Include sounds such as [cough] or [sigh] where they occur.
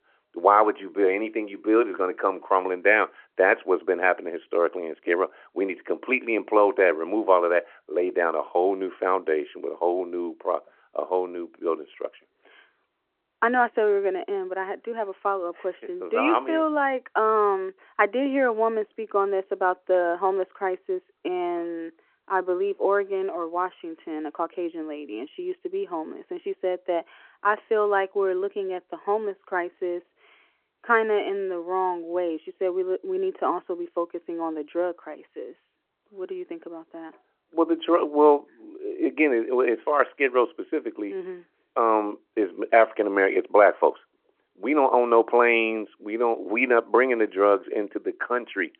Why would you build anything? You build is going to come crumbling down. That's what's been happening historically in Row. We need to completely implode that, remove all of that, lay down a whole new foundation with a whole new pro, a whole new building structure. I know I said we were going to end, but I do have a follow up question. [laughs] so do no, you I'm feel here. like um, I did hear a woman speak on this about the homeless crisis in? I believe Oregon or Washington, a Caucasian lady, and she used to be homeless. And she said that I feel like we're looking at the homeless crisis kind of in the wrong way. She said we, we need to also be focusing on the drug crisis. What do you think about that? Well, the drug. Well, again, as far as Skid Row specifically, mm-hmm. um, is African American. It's black folks. We don't own no planes. We don't. We not bringing the drugs into the country